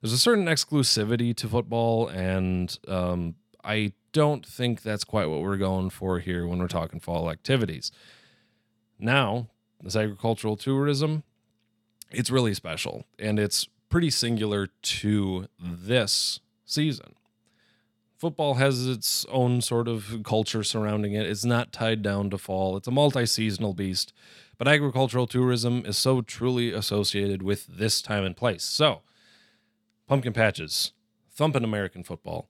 a certain exclusivity to football and um, i don't think that's quite what we're going for here when we're talking fall activities now this agricultural tourism it's really special and it's pretty singular to this season Football has its own sort of culture surrounding it. It's not tied down to fall. It's a multi seasonal beast, but agricultural tourism is so truly associated with this time and place. So, pumpkin patches, thumping American football.